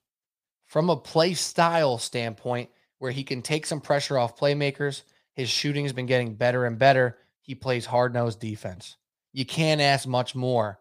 from a play style standpoint, where he can take some pressure off playmakers. His shooting has been getting better and better. He plays hard nosed defense. You can't ask much more.